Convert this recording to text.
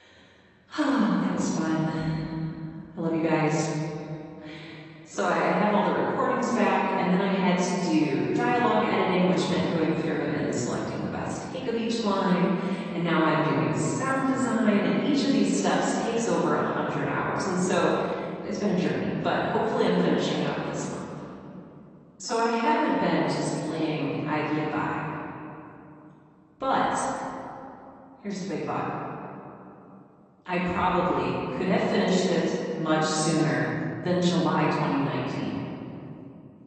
oh that was fun i love you guys so, I have all the recordings back, and then I had to do dialogue editing, which meant going through and selecting the best take of each line. And now I'm doing sound design, and each of these steps takes over 100 hours. And so it's been a journey, but hopefully, I'm finishing it up this month. So, I haven't been just laying idly by. But here's the big but I probably could have finished it much sooner. Than July 2019.